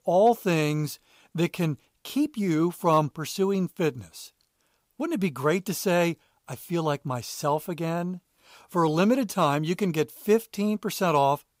all things that can keep you from pursuing fitness. Wouldn't it be great to say I feel like myself again? For a limited time, you can get 15% off